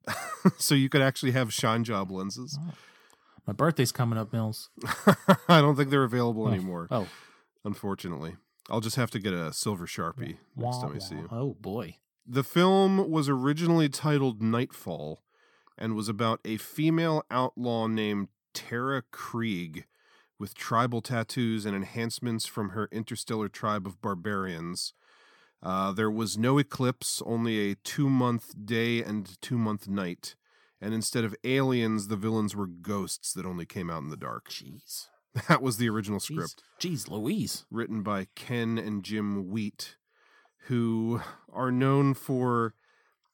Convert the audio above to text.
so you could actually have shine job lenses. My birthday's coming up mills I don't think they're available Enough. anymore oh unfortunately i'll just have to get a silver sharpie right. wah, next time I wah. see you. oh boy. the film was originally titled Nightfall and was about a female outlaw named. Terra Krieg with tribal tattoos and enhancements from her interstellar tribe of barbarians. Uh, there was no eclipse, only a two-month day and two-month night, and instead of aliens the villains were ghosts that only came out in the dark. Jeez. That was the original Jeez. script. Jeez, Louise, written by Ken and Jim Wheat who are known for